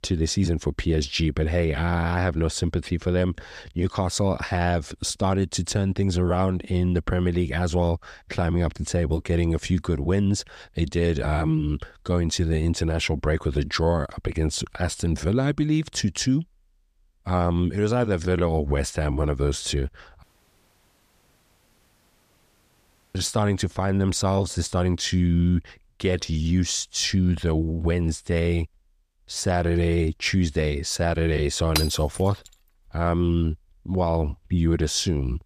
to the season for PSG. But hey, I have no sympathy for them. Newcastle have started to turn things around in the Premier League as well, climbing up the table, getting a few good wins. They did um, go into the international break with a draw up against Aston Villa, I believe, 2 2. Um, it was either Villa or West Ham, one of those two. Um, starting to find themselves. They're starting to get used to the Wednesday, Saturday, Tuesday, Saturday, so on and so forth. Um well, you would assume.